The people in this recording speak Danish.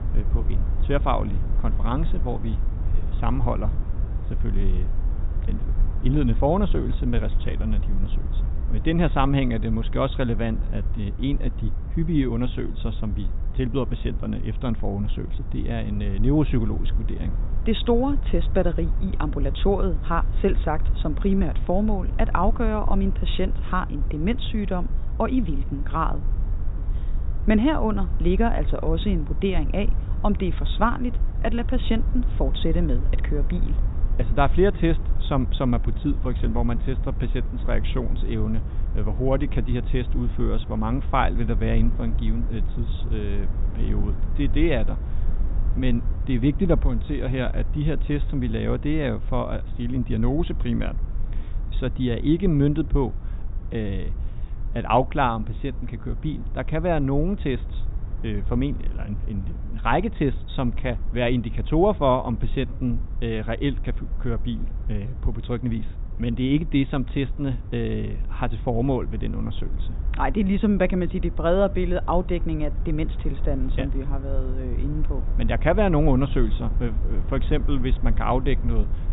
på en tværfaglig konference, hvor vi sammenholder selvfølgelig den indledende forundersøgelse med resultaterne af de undersøgelser. Og i den her sammenhæng er det måske også relevant, at en af de hyppige undersøgelser, som vi tilbyder patienterne efter en forundersøgelse, det er en neuropsykologisk vurdering. Det store testbatteri i ambulatoriet har selv sagt som primært formål at afgøre, om en patient har en demenssygdom og i hvilken grad. Men herunder ligger altså også en vurdering af, om det er forsvarligt at lade patienten fortsætte med at køre bil. Altså Der er flere test, som, som er på tid, for eksempel, hvor man tester patientens reaktionsevne. Hvor hurtigt kan de her test udføres? Hvor mange fejl vil der være inden for en given uh, tidsperiode? Uh, det, det er der. Men det er vigtigt at pointere her, at de her tests, som vi laver, det er jo for at stille en diagnose primært. Så de er ikke myndtet på øh, at afklare, om patienten kan køre bil. Der kan være nogle test, øh, eller en, en, en række tests, som kan være indikatorer for, om patienten øh, reelt kan f- køre bil øh, på betryggende vis. Men det er ikke det, som testene øh, har til formål ved den undersøgelse. Nej, det er ligesom, hvad kan man sige, det bredere billede afdækning af demenstilstanden, ja. som vi har været øh, inde på. Men der kan være nogle undersøgelser, øh, for eksempel hvis man kan afdække noget